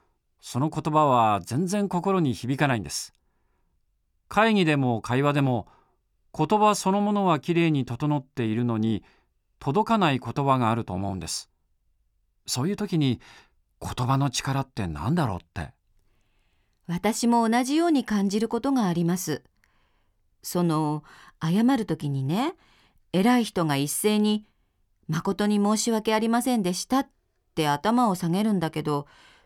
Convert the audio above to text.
、その言葉は全然心に響かないんです。会議でも会話でも、言葉そのものはきれいに整っているのに、届かない言葉があると思うんです。そういう時に、言葉の力ってなんだろうって。私も同じじように感じることがありますその謝る時にね偉い人が一斉に「誠に申し訳ありませんでした」って頭を下げるんだけど